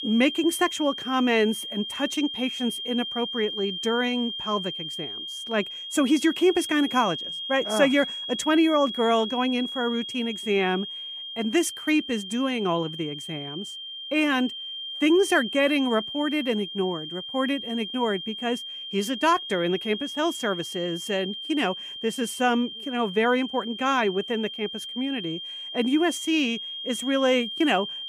making sexual comments and touching patients inappropriately during pelvic exams like so he's your campus gynecologist right Ugh. so you're a 20 year old girl going in for a routine exam and this creep is doing all of the exams and Things are getting reported and ignored, reported and ignored because he's a doctor in the campus health services. And, you know, this is some, you know, very important guy within the campus community. And USC is really, you know,